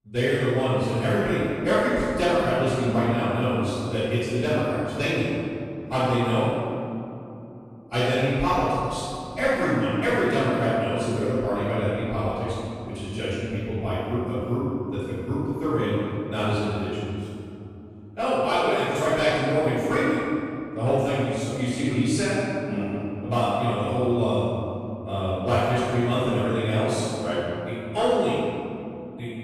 they're the ones and everybody every democrat listening right now knows that it's the democrats they know it how do they know it identity politics everyone every democrat knows that they're the party of identity politics which is judging people by grou- a group that the group that they're in not as individuals oh by the way that goes right back to morgan freeman the whole thing you, you see what he said mm-hmm. about you know the whole uh, uh, black history month and everything else right the only the